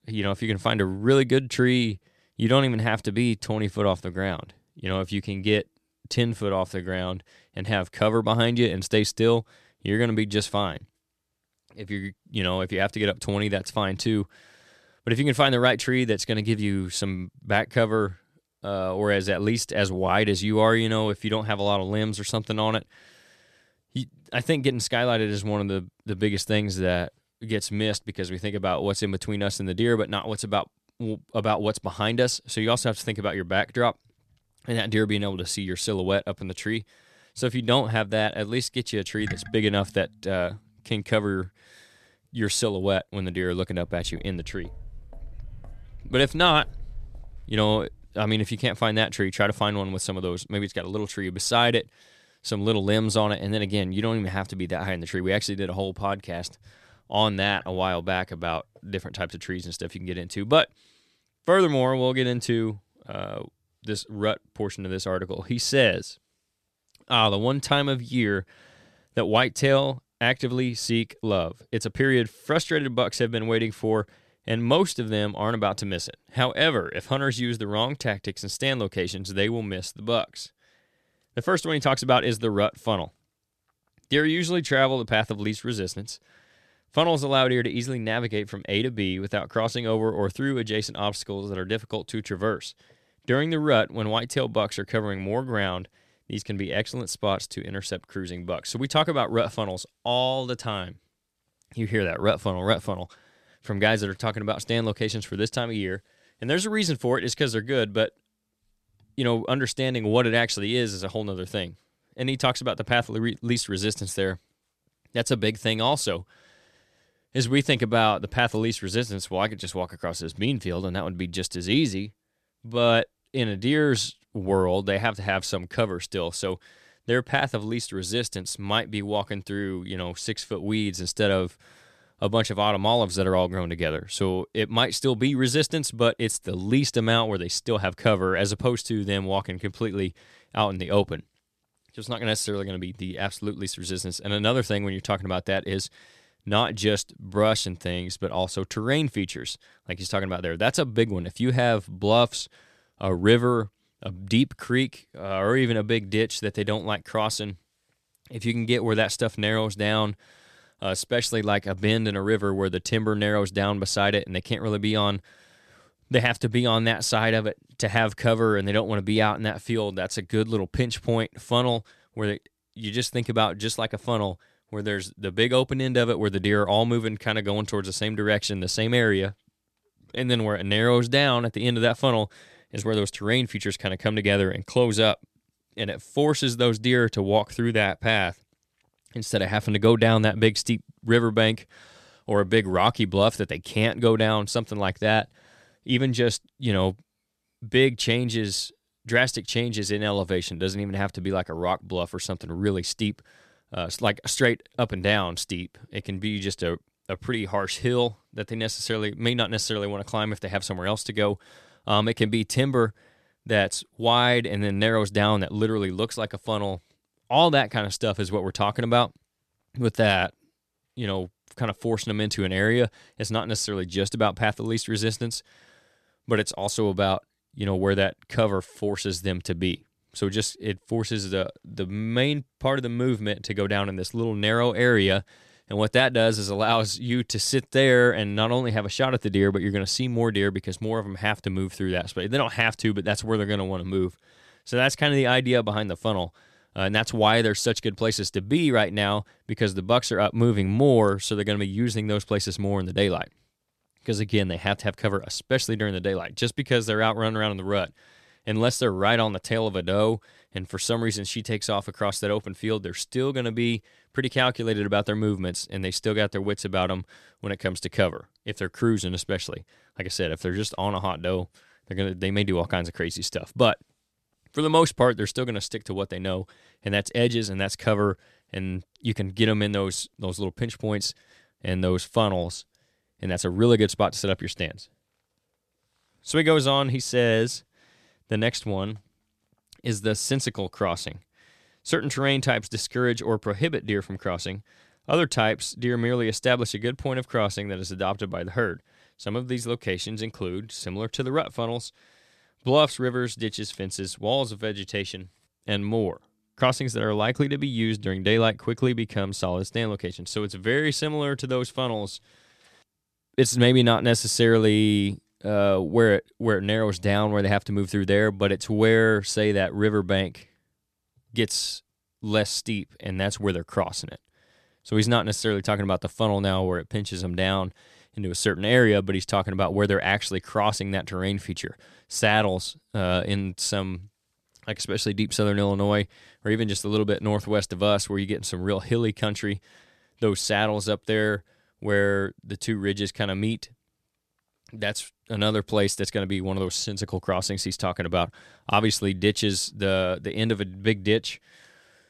you know if you can find a really good tree you don't even have to be 20 foot off the ground you know if you can get 10 foot off the ground and have cover behind you and stay still you're going to be just fine if you're you know if you have to get up 20 that's fine too but if you can find the right tree that's going to give you some back cover, uh, or as at least as wide as you are, you know if you don't have a lot of limbs or something on it, you, I think getting skylighted is one of the, the biggest things that gets missed because we think about what's in between us and the deer, but not what's about about what's behind us. So you also have to think about your backdrop and that deer being able to see your silhouette up in the tree. So if you don't have that, at least get you a tree that's big enough that uh, can cover your silhouette when the deer are looking up at you in the tree. But if not, you know, I mean, if you can't find that tree, try to find one with some of those. Maybe it's got a little tree beside it, some little limbs on it. And then again, you don't even have to be that high in the tree. We actually did a whole podcast on that a while back about different types of trees and stuff you can get into. But furthermore, we'll get into uh, this rut portion of this article. He says, ah, the one time of year that whitetail actively seek love. It's a period frustrated bucks have been waiting for. And most of them aren't about to miss it. However, if hunters use the wrong tactics and stand locations, they will miss the bucks. The first one he talks about is the rut funnel. Deer usually travel the path of least resistance. Funnels allow deer to easily navigate from A to B without crossing over or through adjacent obstacles that are difficult to traverse. During the rut, when whitetail bucks are covering more ground, these can be excellent spots to intercept cruising bucks. So we talk about rut funnels all the time. You hear that, rut funnel, rut funnel. From guys that are talking about stand locations for this time of year, and there's a reason for it, is because they're good. But you know, understanding what it actually is is a whole other thing. And he talks about the path of least resistance there. That's a big thing, also. As we think about the path of least resistance, well, I could just walk across this bean field, and that would be just as easy. But in a deer's world, they have to have some cover still, so their path of least resistance might be walking through, you know, six foot weeds instead of a bunch of autumn olives that are all grown together so it might still be resistance but it's the least amount where they still have cover as opposed to them walking completely out in the open so it's not necessarily going to be the absolute least resistance and another thing when you're talking about that is not just brush and things but also terrain features like he's talking about there that's a big one if you have bluffs a river a deep creek uh, or even a big ditch that they don't like crossing if you can get where that stuff narrows down Especially like a bend in a river where the timber narrows down beside it and they can't really be on, they have to be on that side of it to have cover and they don't want to be out in that field. That's a good little pinch point funnel where they, you just think about just like a funnel where there's the big open end of it where the deer are all moving kind of going towards the same direction, the same area. And then where it narrows down at the end of that funnel is where those terrain features kind of come together and close up and it forces those deer to walk through that path. Instead of having to go down that big steep riverbank or a big rocky bluff that they can't go down, something like that, even just you know, big changes, drastic changes in elevation it doesn't even have to be like a rock bluff or something really steep, uh, like straight up and down steep. It can be just a a pretty harsh hill that they necessarily may not necessarily want to climb if they have somewhere else to go. Um, it can be timber that's wide and then narrows down that literally looks like a funnel all that kind of stuff is what we're talking about with that you know kind of forcing them into an area it's not necessarily just about path of least resistance but it's also about you know where that cover forces them to be so just it forces the the main part of the movement to go down in this little narrow area and what that does is allows you to sit there and not only have a shot at the deer but you're going to see more deer because more of them have to move through that space they don't have to but that's where they're going to want to move so that's kind of the idea behind the funnel uh, and that's why they're such good places to be right now, because the bucks are up moving more, so they're going to be using those places more in the daylight. Because again, they have to have cover, especially during the daylight. Just because they're out running around in the rut, unless they're right on the tail of a doe, and for some reason she takes off across that open field, they're still going to be pretty calculated about their movements, and they still got their wits about them when it comes to cover. If they're cruising, especially, like I said, if they're just on a hot doe, they're gonna—they may do all kinds of crazy stuff, but. For the most part, they're still going to stick to what they know, and that's edges and that's cover, and you can get them in those, those little pinch points and those funnels, and that's a really good spot to set up your stands. So he goes on, he says, the next one is the sensical crossing. Certain terrain types discourage or prohibit deer from crossing, other types, deer merely establish a good point of crossing that is adopted by the herd. Some of these locations include similar to the rut funnels bluffs rivers ditches fences walls of vegetation and more crossings that are likely to be used during daylight quickly become solid stand locations so it's very similar to those funnels. it's maybe not necessarily uh, where, it, where it narrows down where they have to move through there but it's where say that river bank gets less steep and that's where they're crossing it so he's not necessarily talking about the funnel now where it pinches them down into a certain area, but he's talking about where they're actually crossing that terrain feature. Saddles uh, in some, like especially deep southern Illinois, or even just a little bit northwest of us where you get in some real hilly country, those saddles up there where the two ridges kind of meet, that's another place that's going to be one of those sensical crossings he's talking about. Obviously ditches, the the end of a big ditch,